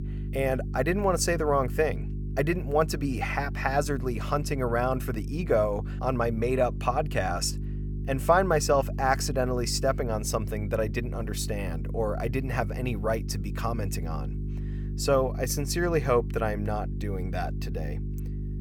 And I didn't want to say the wrong thing, I didn't want to be haphazardly hunting around for the ego on my made up podcast. And find myself accidentally stepping on something that I didn't understand or I didn't have any right to be commenting on. So I sincerely hope that I am not doing that today.